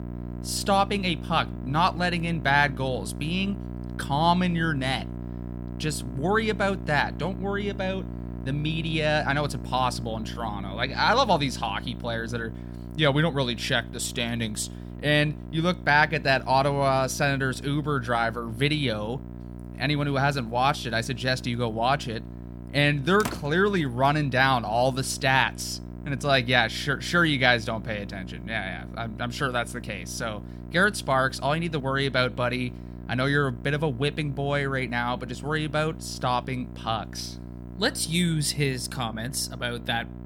stopping a puck not letting in bad goals being calm in your net just worry about that don't worry about the media i know it's impossible in toronto like i love all these hockey players that are yeah we don't really check the standings and you look back at that Ottawa Senators Uber driver video. Anyone who hasn't watched it, I suggest you go watch it. And they're clearly running down all the stats. And it's like, yeah, sure, sure, you guys don't pay attention. Yeah, yeah, I'm, I'm sure that's the case. So, Garrett Sparks, all you need to worry about, buddy. I know you're a bit of a whipping boy right now, but just worry about stopping pucks. Let's use his comments about that